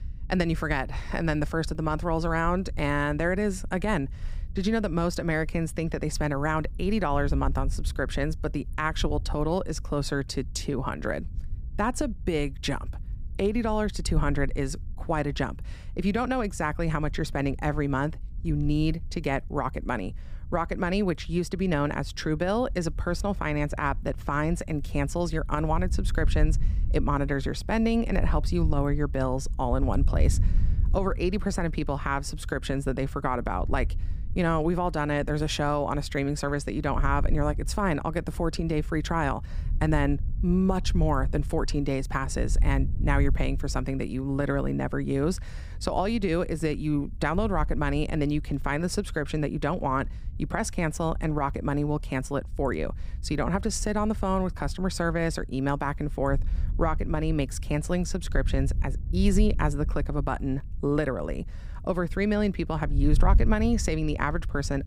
And then you forget. And then the first of the month rolls around and there it is again. Did you know that most Americans think that they spend around $80 a month on subscriptions, but the actual total is closer to 200? That's a big jump. $80 to 200 is quite a jump. If you don't know exactly how much you're spending every month, you need to get Rocket Money. Rocket Money, which used to be known as Truebill, is a personal finance app that finds and cancels your unwanted subscriptions. It monitors your spending and it helps you lower your bills all in one place. Over 80% of people have subscriptions that they forgot about. Like, you know, we've all done it. There's a show on a streaming service that you don't have and you're like, "It's fine, I'll get the 14-day free trial." And then much more than 14 days passes, and now you're paying for something that you literally never use. So, all you do is that you download Rocket Money, and then you can find the subscription that you don't want. You press cancel, and Rocket Money will cancel it for you. So, you don't have to sit on the phone with customer service or email back and forth. Rocket Money makes canceling subscriptions as easy as the click of a button, literally. Over 3 million people have used Rocket Money, saving the average person